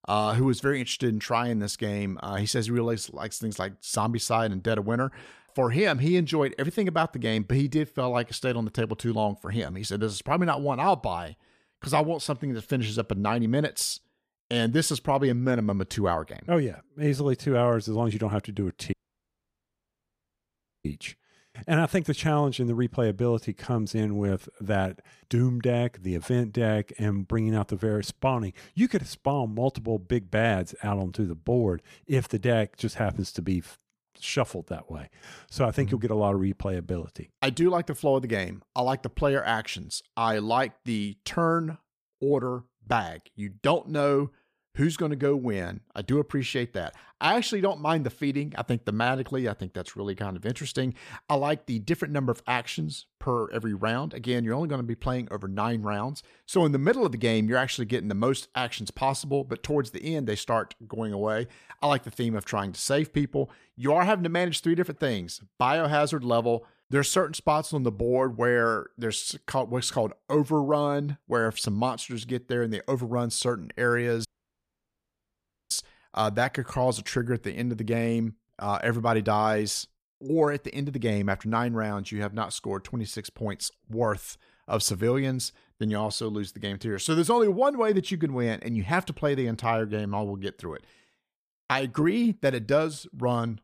who was very interested in trying this game. Uh, he says he really likes things like Zombie Side and Dead of Winter. For him, he enjoyed everything about the game, but he did feel like it stayed on the table too long for him. He said, "This is probably not one I'll buy because I want something that finishes up in ninety minutes." And this is probably a minimum of two hour game. Oh, yeah. Easily two hours as long as you don't have to do a teach. And I think the challenge in the replayability comes in with that Doom deck, the event deck, and bringing out the various spawning. You could spawn multiple big bads out onto the board if the deck just happens to be f- shuffled that way. So I think mm-hmm. you'll get a lot of replayability. I do like the flow of the game. I like the player actions. I like the turn order bag. You don't know. Who's going to go win? I do appreciate that. I actually don't mind the feeding. I think thematically, I think that's really kind of interesting. I like the different number of actions per every round. Again, you're only going to be playing over 9 rounds. So in the middle of the game, you're actually getting the most actions possible, but towards the end they start going away. I like the theme of trying to save people. You're having to manage three different things. Biohazard level. There's certain spots on the board where there's called what's called overrun where if some monsters get there and they overrun certain areas, uh, that could cause a trigger at the end of the game. Uh, everybody dies. Or at the end of the game, after nine rounds, you have not scored 26 points worth of civilians. Then you also lose the game to So there's only one way that you can win, and you have to play the entire game. I will get through it. I agree that it does run